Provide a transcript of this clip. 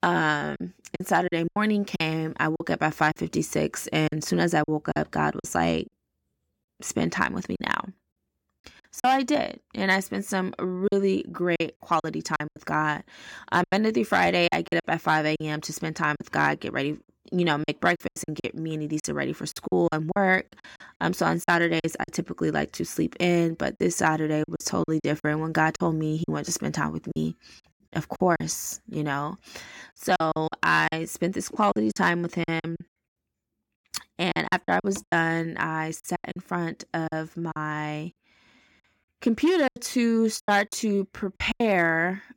and saturday morning came i woke up at 5.56 and as soon as i woke up god was like spend time with me now so I did, and I spent some really great quality time with God. On um, Monday through Friday, I get up at 5 a.m. to spend time with God, get ready, you know, make breakfast and get me and Edisa ready for school and work. Um, so on Saturdays, I typically like to sleep in, but this Saturday was totally different. When God told me, he wanted to spend time with me. Of course, you know. So I spent this quality time with him. And after I was done, I sat in front of my... Computer to start to prepare